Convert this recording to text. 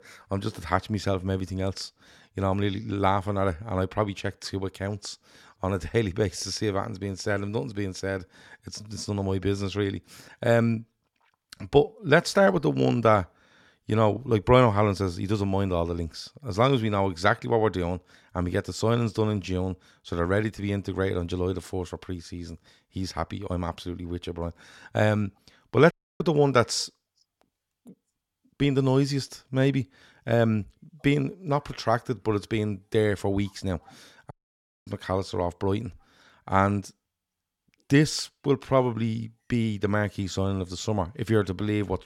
I'm just attaching myself from everything else. You know, I'm really laughing at it and I probably check two accounts on a daily basis to see if anything's being said. If nothing's being said, it's, it's none of my business really. Um, but let's start with the one that, you know, like Brian O'Hallan says, he doesn't mind all the links. As long as we know exactly what we're doing. And we get the signings done in June so they're ready to be integrated on July the 4th for pre season. He's happy. I'm absolutely with you, Brian. But let's with the one that's been the noisiest, maybe. Um, being not protracted, but it's been there for weeks now. Alexis McAllister off Brighton. And this will probably be the marquee signing of the summer, if you're to believe what